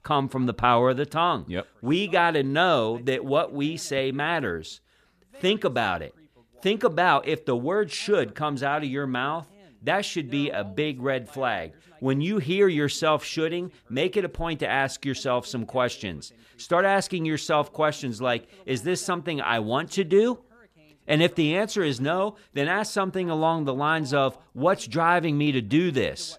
come from the power of the tongue. Yep. We gotta know that what we say matters. Think about it. Think about if the word should comes out of your mouth, that should be a big red flag. When you hear yourself shoulding, make it a point to ask yourself some questions. Start asking yourself questions like, Is this something I want to do? And if the answer is no, then ask something along the lines of, What's driving me to do this?